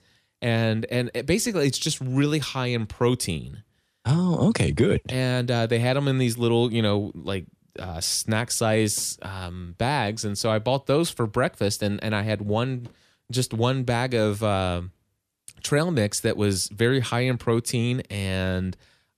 And and it, basically, it's just really high in protein. Oh, okay, good. And uh, they had them in these little, you know, like. Uh, snack size um, bags, and so I bought those for breakfast, and, and I had one, just one bag of uh, trail mix that was very high in protein and,